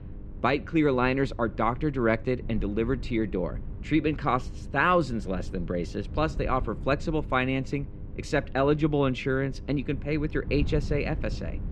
bite clear aligners are doctor-directed and delivered to your door treatment costs thousands less than braces plus they offer flexible financing accept eligible insurance and you can pay with your hsa fsa